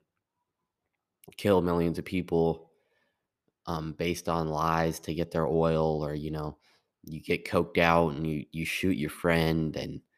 kill millions of people um based on lies to get their oil or you know you get coked out and you you shoot your friend and